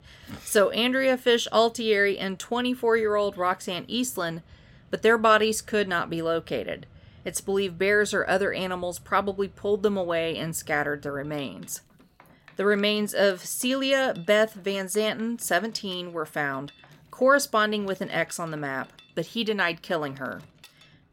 so, Andrea Fish Altieri and 24-year-old Roxanne Eastland, but their bodies could not be located. It's believed bears or other animals probably pulled them away and scattered the remains. The remains of Celia Beth Van Zanten, 17, were found, corresponding with an X on the map, but he denied killing her.